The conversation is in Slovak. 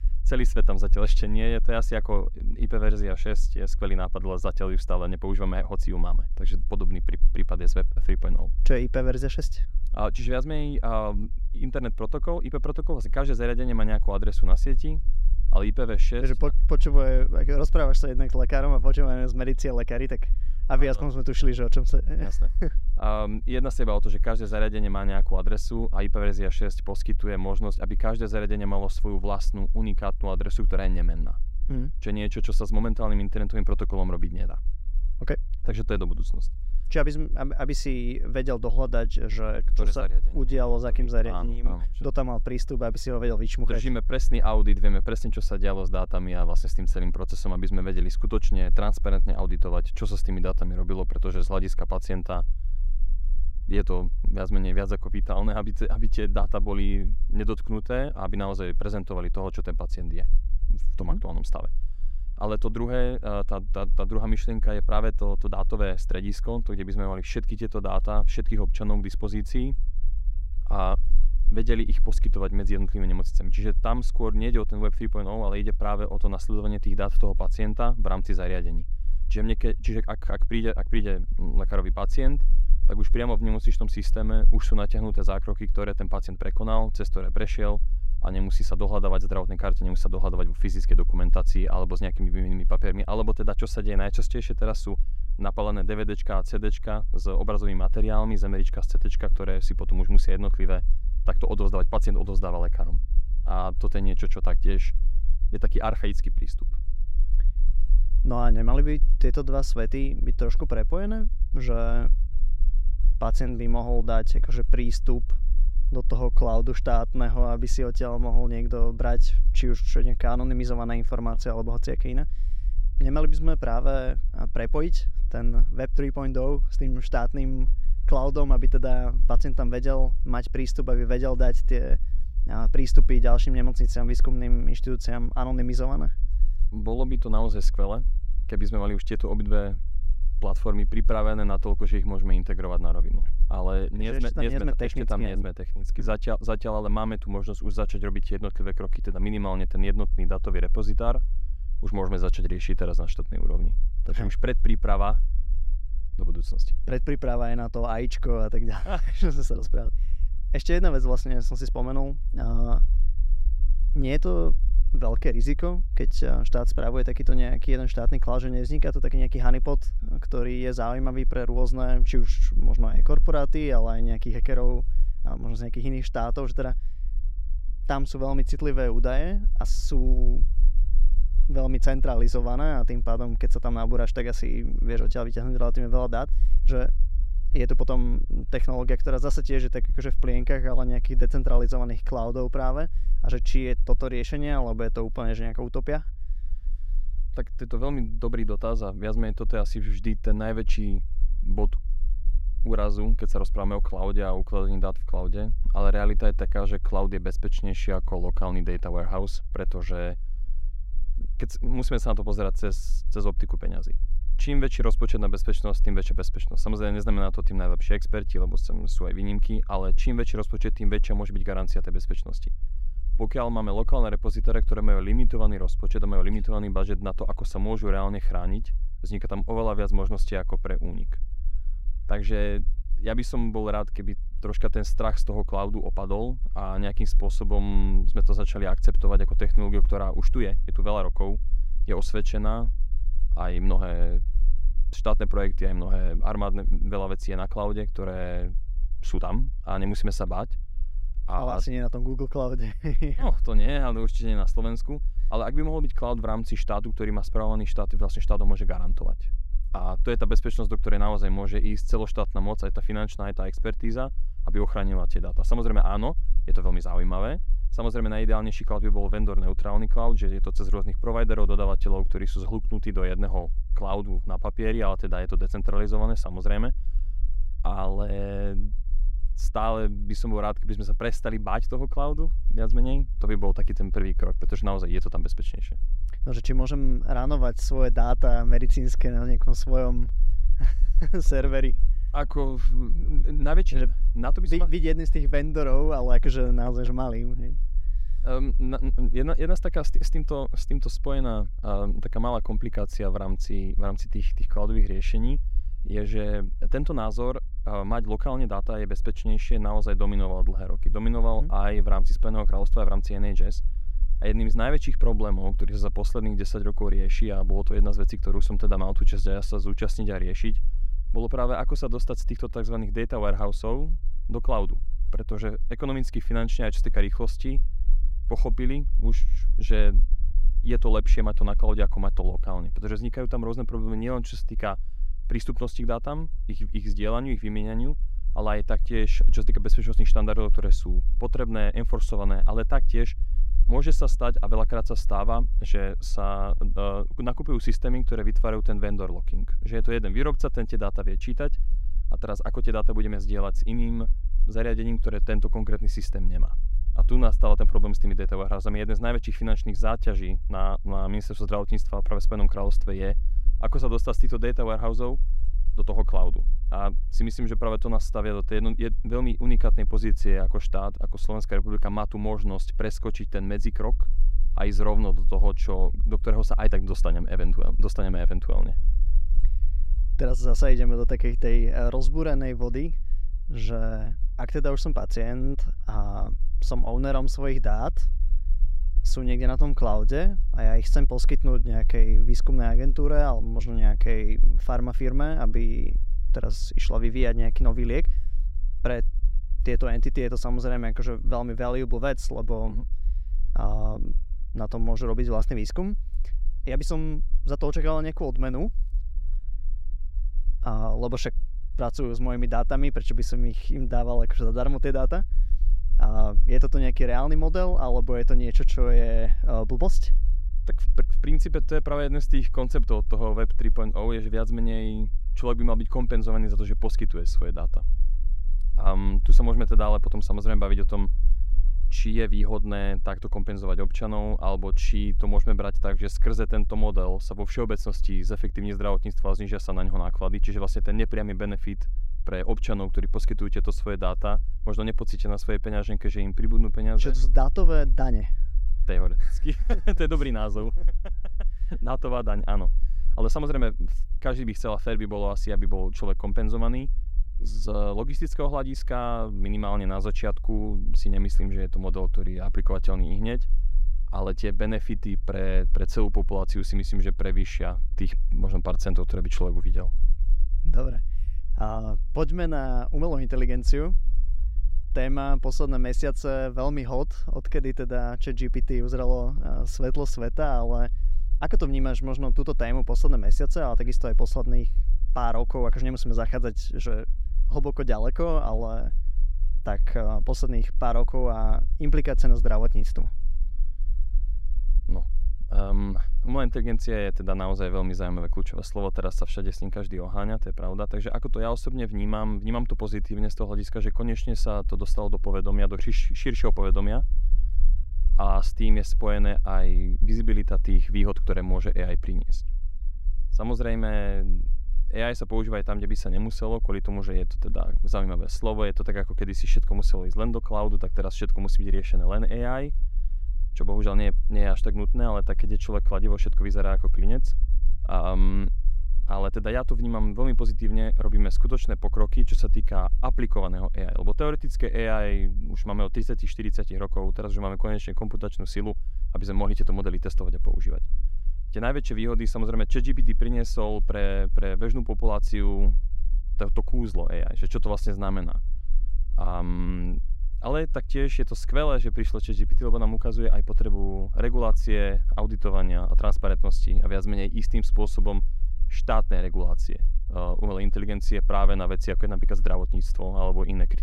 Celý svet tam zatiaľ ešte nie je. To je asi ako IP-verzia 6, je skvelý nápad, ale zatiaľ ju stále nepoužívame, hoci ju máme. Takže podobný prípad je s Web 3.0. Čo je IP-verzia 6? Čiže viac menej internet protokol. IP-protokol, vlastne každé zariadenie má nejakú adresu na sieti. Ale IPv6... Po, počúvaj, ak rozprávaš sa jednak s lekárom a počúvaj z z a lekári, tak aby ale... aspoň sme tu šli, že o čom sa... Jasne. Um, jedna seba o to, že každé zariadenie má nejakú adresu a IPv6 poskytuje možnosť, aby každé zariadenie malo svoju vlastnú, unikátnu adresu, ktorá je nemenná. Hmm. Čo je niečo, čo sa s momentálnym internetovým protokolom robiť nedá. Okay. Takže to je do budúcnosti. Čiže aby, aby si vedel dohľadať, že čo sa udialo, s akým za zariadením, áno, áno, že... kto tam mal prístup, aby si ho vedel vyčmuť. Držíme presný audit, vieme presne, čo sa dialo s dátami a vlastne s tým celým procesom, aby sme vedeli skutočne transparentne auditovať, čo sa s tými dátami robilo, pretože z hľadiska pacienta je to viac menej viac ako vitálne, aby, te, aby tie dáta boli nedotknuté a aby naozaj prezentovali toho, čo ten pacient je v tom hm. aktuálnom stave. Ale to druhé, tá, tá, tá druhá myšlienka je práve to, to dátové stredisko, to, kde by sme mali všetky tieto dáta všetkých občanov k dispozícii a vedeli ich poskytovať medzi jednotlivými nemocnicami. Čiže tam skôr nejde o ten web 3.0, ale ide práve o to nasledovanie tých dát toho pacienta v rámci zariadení. Čiže, mne, čiže ak, ak príde nakarový príde pacient, tak už priamo v nemocničnom systéme už sú natiahnuté zákroky, ktoré ten pacient prekonal, cez ktoré prešiel a nemusí sa dohľadávať v zdravotnej karte, nemusí sa dohľadávať vo fyzickej dokumentácii alebo s nejakými výmennými papiermi. Alebo teda, čo sa deje najčastejšie teraz, sú napálené DVD a CDčka s obrazovými materiálmi, z z CT, ktoré si potom už musia jednotlivé takto odozdávať, pacient odozdáva lekárom. A to je niečo, čo taktiež je taký archaický prístup. No a nemali by tieto dva svety byť trošku prepojené, že pacient by mohol dať akože prístup do toho cloudu štátneho, aby si odtiaľ mohol niekto brať, či už čo nejaká anonymizovaná informácia, alebo hoci aké iné. Nemali by sme práve prepojiť ten Web 3.0 s tým štátnym cloudom, aby teda pacient tam vedel mať prístup, aby vedel dať tie prístupy ďalším nemocniciam, výskumným inštitúciám anonymizované. Bolo by to naozaj skvelé, keby sme mali už tieto obidve platformy pripravené na toľko, že ich môžeme integrovať na rovinu. Ale nie ešte sme tam nie sme ešte technicky. Tam nie sme technicky. Zatiaľ, zatiaľ ale máme tu možnosť už začať robiť jednotlivé kroky, teda minimálne ten jednotný datový repozitár už môžeme začať riešiť teraz na štátnej úrovni. Takže Aha. už predpríprava do budúcnosti. Predpríprava je na to ajčko a tak ďalej. Ah. Čo sa ešte jedna vec vlastne, som si spomenul, uh, nie je to veľké riziko, keď štát spravuje takýto nejaký jeden štátny kláž, že nevzniká to taký nejaký honeypot, ktorý je zaujímavý pre rôzne, či už možno aj korporáty, ale aj nejakých hekerov a možno z nejakých iných štátov, že teda tam sú veľmi citlivé údaje a sú veľmi centralizované a tým pádom, keď sa tam nabúraš, tak asi vieš odtiaľ vyťahnuť relatívne veľa dát, že je to potom technológia, ktorá zase tiež je tak, akože v plienkach, ale nejakých decentralizovaných cloudov práve. A že či je toto riešenie, alebo je to úplne že nejaká utopia? Tak to je to veľmi dobrý dotaz a viac menej toto je asi vždy ten najväčší bod úrazu, keď sa rozprávame o cloude a o ukladení dát v cloude. Ale realita je taká, že cloud je bezpečnejší ako lokálny data warehouse, pretože keď, musíme sa na to pozerať cez, cez optiku peňazí. Čím väčší rozpočet na bezpečnosť, tým väčšia bezpečnosť. Samozrejme, neznamená to tým najlepší experti, lebo sú aj výnimky, ale čím väčší rozpočet, tým väčšia môže byť garancia tej bezpečnosti. Pokiaľ máme lokálne repozitáre, ktoré majú limitovaný rozpočet a majú limitovaný budget na to, ako sa môžu reálne chrániť, vzniká tam oveľa viac možností ako pre únik. Takže ja by som bol rád, keby troška ten strach z toho cloudu opadol a nejakým spôsobom sme to začali akceptovať ako technológiu, ktorá už tu je, je tu veľa rokov, je osvedčená aj mnohé štátne projekty, aj mnohé armádne, veľa vecí je na cloude, ktoré sú tam a nemusíme sa báť. A ale a... asi nie na tom Google cloude. no, to nie, ale určite nie na Slovensku. Ale ak by mohol byť cloud v rámci štátu, ktorý má spravovaný štát, vlastne štát môže garantovať. A to je tá bezpečnosť, do ktorej naozaj môže ísť celoštátna moc, aj tá finančná, aj tá expertíza, aby ochránila tie dáta. Samozrejme áno, je to veľmi zaujímavé. Samozrejme najideálnejší cloud by bol vendor neutrálny cloud, že je to cez rôznych providerov, dodávateľov, ktorí sú zhluknutí do jedného cloudu na papieri, ale teda je to decentralizované, samozrejme. Ale stále by som bol rád, keby sme sa prestali bať toho cloudu, viac menej. To by bol taký ten prvý krok, pretože naozaj je to tam bezpečnejšie. No, že či môžem ránovať svoje dáta medicínske na nejakom svojom serveri? Ako na väčšinu. Vy, by Vidieť by, mal... z tých vendorov, ale akože naozaj, že malým. Um, na, na, jedna, jedna z taká s, tý, s, týmto, s týmto spojená um, taká malá komplikácia v rámci, v rámci tých, tých cloudových riešení je, že tento názor uh, mať lokálne dáta je bezpečnejšie naozaj dominoval dlhé roky. Dominoval mm. aj v rámci Spojeného kráľovstva, aj v rámci NHS. A jedným z najväčších problémov, ktorý sa za posledných 10 rokov rieši, a bolo to jedna z vecí, ktorú som teda mal tú ja sa zúčastniť a riešiť, bolo práve ako sa dostať z týchto tzv. data warehousov do cloudu. Pretože ekonomicky, finančne aj čo rýchlosti, pochopili už, že je to lepšie mať to na kľudi, ako mať to lokálne, pretože vznikajú tam rôzne problémy nielen čo sa týka prístupnosti k dátam, ich, ich vzdielaniu, ich vymienianiu, ale aj taktiež čo sa týka bezpečnostných štandardov, ktoré sú potrebné, enforcované, ale taktiež môže sa stať a veľakrát sa stáva, že sa e, nakupujú systémy, ktoré vytvárajú ten vendor locking, že je to jeden výrobca, ten tie dáta vie čítať a teraz ako tie dáta budeme vzdielať s iným zariadením, ktoré tento konkrétny systém nemá. A tu nastala ten problém s tými data warehousami. Jedna z najväčších finančných záťaží na, na ministerstvo zdravotníctva práve v Spajnom kráľovstve je, ako sa dostať z týchto data warehousov do toho cloudu. A si myslím, že práve to nás stavia do tej jedno, jed, veľmi unikátnej pozície, ako štát, ako Slovenská republika má tu možnosť preskočiť ten medzikrok a ísť rovno do toho, čo, do ktorého sa aj tak dostanem eventuál, dostaneme eventuálne. Teraz zase ideme do takej tej rozbúrenej vody, že ak teda už som pacient a som ownerom svojich dát, sú niekde na tom cloude a ja ich chcem poskytnúť nejakej výskumnej agentúre alebo možno nejakej farmafirme, aby teraz išla vyvíjať nejaký nový liek. Pre tieto entity je to samozrejme akože veľmi valuable vec, lebo na tom môže robiť vlastný výskum. Ja by som za to očakával nejakú odmenu, lebo však pracujú s mojimi dátami, prečo by som ich im dával akože zadarmo tie dáta. A je to nejaký reálny model alebo je to niečo, čo je uh, blbosť? Tak v, pr- v princípe to je práve jeden z tých konceptov od toho Web 3.0, je, že viac menej človek by mal byť kompenzovaný za to, že poskytuje svoje dáta. A tu sa môžeme teda ale potom samozrejme baviť o tom, či je výhodné takto kompenzovať občanov, alebo či to môžeme brať tak, že skrze tento model sa vo všeobecnosti zefektivní zdravotníctva a znižia sa na ňo náklady, čiže vlastne ten nepriamy benefit pre občanov, ktorí poskytujú tieto svoje dáta, možno nepocítite na svojej peňaženke, že im pribudnú peniaze? Že to z dátové dane. Teoreticky. to je dobrý názov. Dátová daň, áno. Ale samozrejme, každý by chcel a fér by bolo asi, aby bol človek kompenzovaný. Z logistického hľadiska, minimálne na začiatku, si nemyslím, že je to model, ktorý je aplikovateľný hneď. Ale tie benefity pre, pre celú populáciu si myslím, že prevýšia tých možno percentov, ktoré by človek uvidel. Dobre. A poďme na umelú inteligenciu. Téma posledné mesiace veľmi hot, odkedy teda ČGPT uzralo svetlo sveta, ale ako to vnímaš možno túto tému posledné mesiace, ale takisto aj posledných pár rokov, akože nemusíme zachádzať, že hlboko ďaleko, ale tak posledných pár rokov a implikácie na zdravotníctvo. Um, umelá inteligencia je teda naozaj veľmi zaujímavé kľúčové slovo, teraz sa všade s ním každý oháňa, to je pravda. Takže ako to ja osobne vnímam, vnímam to pozitívne z toho hľadiska, že konečne sa to dostalo do povedomia, do šir, širšieho povedomia a s tým je spojené aj vizibilita tých výhod, ktoré môže AI priniesť. Samozrejme, AI sa používa aj tam, kde by sa nemuselo, kvôli tomu, že je to teda zaujímavé slovo, je to tak, ako kedysi všetko muselo ísť len do cloudu, tak teraz všetko musí byť riešené len AI čo bohužiaľ nie, nie je až tak nutné, ale tak, keď je človek kladivo, všetko vyzerá ako klinec. Um, ale teda ja to vnímam veľmi pozitívne, robíme skutočné pokroky, čo sa týka aplikovaného AI, lebo teoretické AI už máme od 30-40 rokov, teraz už máme konečne komputačnú silu, aby sme mohli tieto modely testovať a používať. Tie najväčšie výhody samozrejme, ČGBD priniesol pre, pre bežnú populáciu toto to kúzlo AI, že čo to vlastne znamená. Um, ale taktiež je to skvelé, že prišlo GPT, lebo nám ukazuje aj potrebu regulácie, auditovania a transparentnosti a viac menej istým spôsobom štátnej regulácie uh, umelej inteligencie práve na veci ako je napríklad zdravotníctvo alebo iné